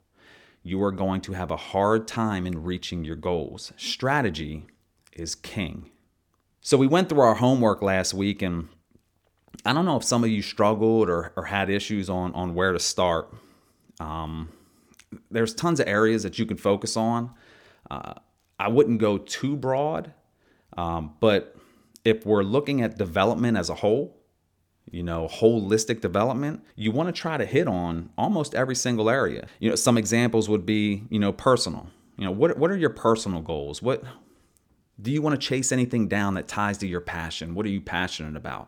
You are going to have a hard time in reaching your goals. Strategy is king so we went through our homework last week and i don't know if some of you struggled or, or had issues on, on where to start um, there's tons of areas that you can focus on uh, i wouldn't go too broad um, but if we're looking at development as a whole you know holistic development you want to try to hit on almost every single area you know some examples would be you know personal you know what what are your personal goals what do you want to chase anything down that ties to your passion what are you passionate about